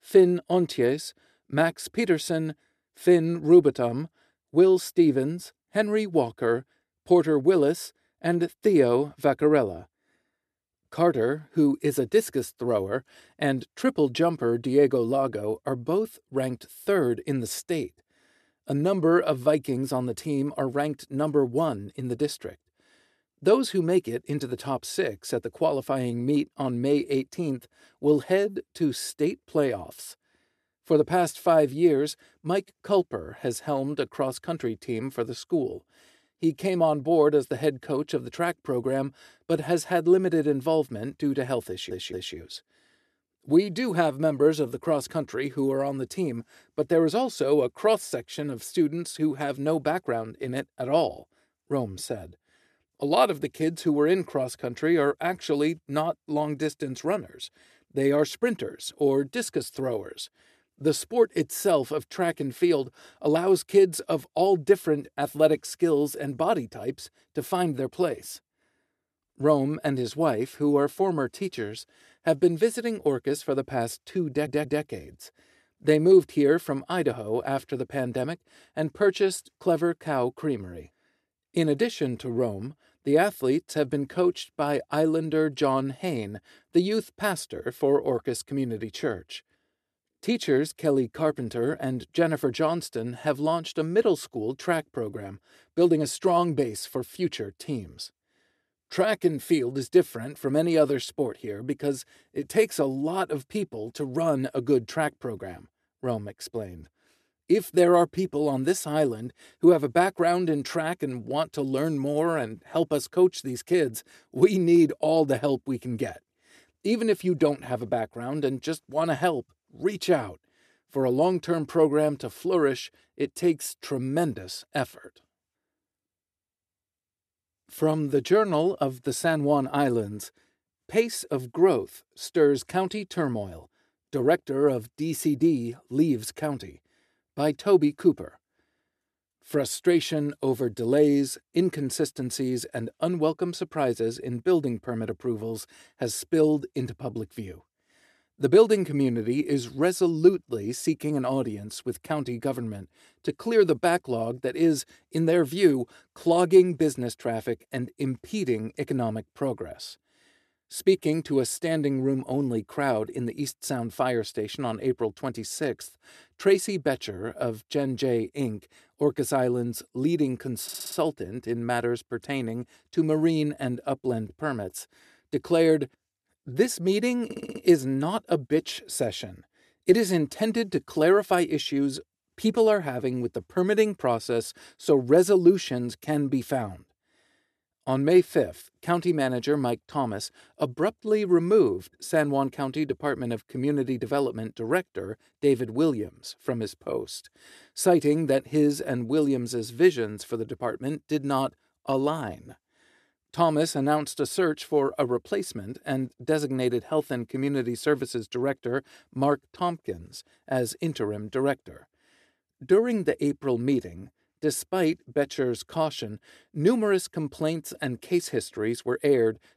finn onties max peterson finn rubitum will stevens henry walker porter willis and theo Vaccarella. carter who is a discus thrower and triple jumper diego lago are both ranked third in the state a number of vikings on the team are ranked number one in the district. Those who make it into the top six at the qualifying meet on May 18th will head to state playoffs. For the past five years, Mike Culper has helmed a cross country team for the school. He came on board as the head coach of the track program, but has had limited involvement due to health issues. We do have members of the cross country who are on the team, but there is also a cross section of students who have no background in it at all, Rome said. A lot of the kids who were in cross country are actually not long distance runners. They are sprinters or discus throwers. The sport itself of track and field allows kids of all different athletic skills and body types to find their place. Rome and his wife, who are former teachers, have been visiting Orcas for the past two decades. They moved here from Idaho after the pandemic and purchased Clever Cow Creamery. In addition to Rome, the athletes have been coached by Islander John Hain, the youth pastor for Orcas Community Church. Teachers Kelly Carpenter and Jennifer Johnston have launched a middle school track program, building a strong base for future teams. Track and field is different from any other sport here because it takes a lot of people to run a good track program, Rome explained. If there are people on this island who have a background in track and want to learn more and help us coach these kids, we need all the help we can get. Even if you don't have a background and just want to help, reach out. For a long term program to flourish, it takes tremendous effort. From the Journal of the San Juan Islands Pace of Growth Stirs County Turmoil. Director of DCD Leaves County. By Toby Cooper. Frustration over delays, inconsistencies, and unwelcome surprises in building permit approvals has spilled into public view. The building community is resolutely seeking an audience with county government to clear the backlog that is, in their view, clogging business traffic and impeding economic progress. Speaking to a standing room only crowd in the East Sound Fire Station on April 26th, Tracy Betcher of Gen J Inc., Orcas Island's leading consultant in matters pertaining to marine and upland permits, declared This meeting is not a bitch session. It is intended to clarify issues people are having with the permitting process so resolutions can be found. On May 5th, County Manager Mike Thomas abruptly removed San Juan County Department of Community Development Director David Williams from his post, citing that his and Williams' visions for the department did not align. Thomas announced a search for a replacement and designated Health and Community Services Director Mark Tompkins as interim director. During the April meeting, Despite Betcher's caution, numerous complaints and case histories were aired